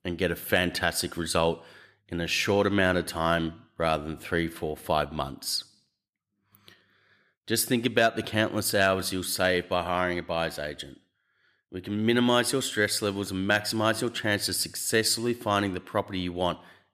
and get a fantastic result in a short amount of time rather than three, four, five months. Just think about the countless hours you'll save by hiring a buyer's agent. We can minimize your stress levels and maximize your chance of successfully finding the property you want,